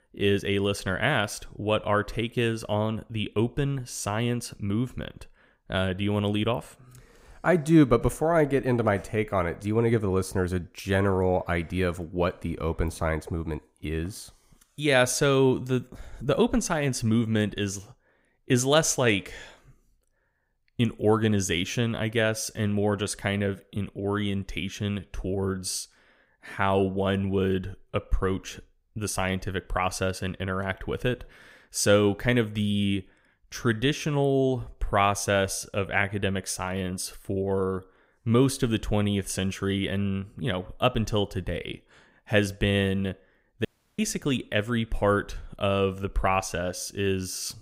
is a listener asked what our take is on the open science movement. Uh, do you want to lead off? I do, but before I get into my take on it, do you want to give the listeners a general idea of what the open science movement is? Yeah. So the the open science movement is is less like an organization, I guess, and more just kind of an orientation towards how one would approach the scientific process and interact with it. So kind of the traditional. Process of academic science for most of the 20th century and you know up until today has been that basically every part of the process is